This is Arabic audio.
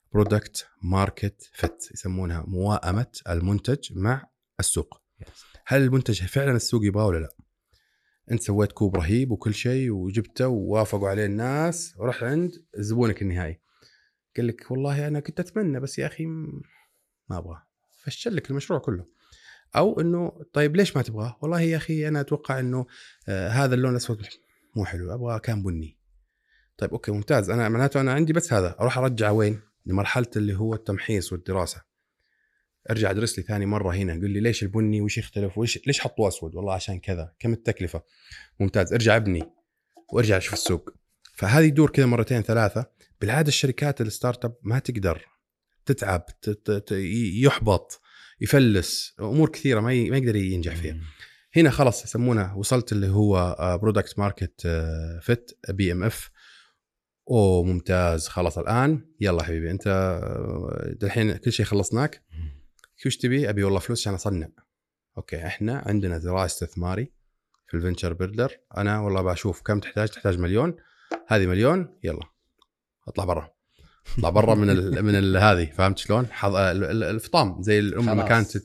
برودكت ماركت فت يسمونها مواءمة المنتج مع السوق هل المنتج فعلا السوق يبغاه ولا لا انت سويت كوب رهيب وكل شيء وجبته ووافقوا عليه الناس ورح عند زبونك النهائي قال لك والله انا كنت اتمنى بس يا اخي ما ابغى فشل لك المشروع كله او انه طيب ليش ما تبغاه والله يا اخي انا اتوقع انه آه هذا اللون الاسود مو حلو ابغى كان بني طيب اوكي ممتاز انا معناته انا عندي بس هذا اروح ارجعه وين لمرحلة اللي هو التمحيص والدراسة أرجع أدرس لي ثاني مرة هنا قل لي ليش البني وش يختلف وش وليش... ليش حطوا أسود والله عشان كذا كم التكلفة ممتاز أرجع أبني وأرجع أشوف السوق فهذه دور كذا مرتين ثلاثة بالعادة الشركات الستارت اب ما تقدر تتعب يحبط يفلس امور كثيره ما ي... ما يقدر ينجح فيها. مم. هنا خلص يسمونه وصلت اللي هو برودكت ماركت فت بي اف اوه ممتاز خلاص الان يلا حبيبي انت الحين كل شيء خلصناك ايش تبي؟ ابي والله فلوس عشان اصنع اوكي احنا عندنا دراسة استثماري في الفنشر بردر انا والله بشوف كم تحتاج تحتاج مليون هذه مليون يلا اطلع برا اطلع برا من الـ من الـ هذه فهمت شلون؟ حظ... الفطام زي الام كانت